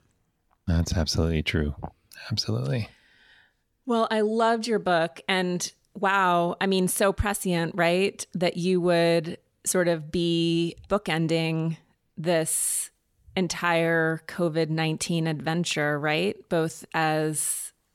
That's absolutely true. Absolutely. Well I loved your book and wow, I mean so prescient, right? That you would sort of be bookending this entire COVID 19 adventure, right? Both as